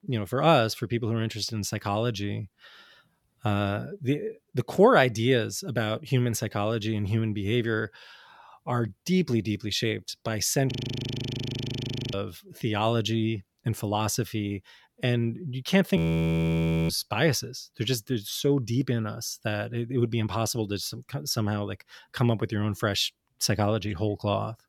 know, for us, for people who are interested in psychology, uh, the, the core ideas about human psychology and human behavior are deeply deeply shaped by centuries of theology and philosophy and you can't think those biases they're just they're so deep in us that it, it would be impossible to some, somehow like come up with your own fresh psychology whole cloth